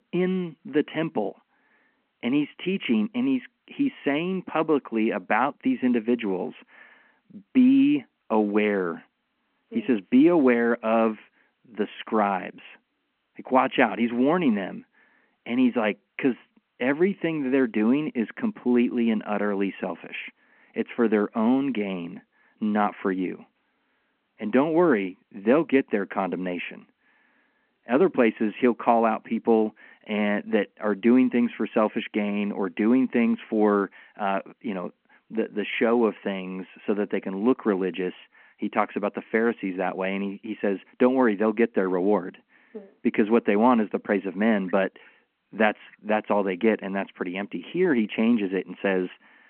in the temple, and he's teaching, and he's he's saying publicly about these individuals: be aware. He says, "Be aware of the scribes. Like, watch out." He's warning them, and he's like, "Because everything that they're doing is completely and utterly selfish. It's for their own gain, not for you." And don't worry, they'll get their condemnation. Other places, he'll call out people and that are doing things for selfish gain or doing things for, uh, you know, the the show of things so that they can look religious. He talks about the Pharisees that way and he, he says, Don't worry, they'll get their reward. Because what they want is the praise of men, but that's that's all they get and that's pretty empty. Here he changes it and says,